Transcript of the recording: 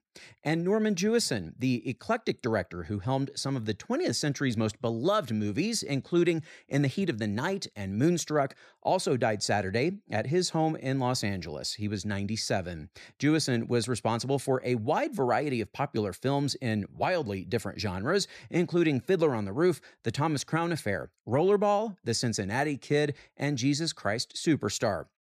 And Norman Jewison, the eclectic director who helmed some of the 20th century's most beloved movies, including In the Heat of the Night and Moonstruck, also died Saturday at his home in Los Angeles. He was 97. Jewison was responsible for a wide variety of popular films in wildly different genres, including Fiddler on the Roof, The Thomas Crown Affair, rollerball the cincinnati kid and jesus christ superstar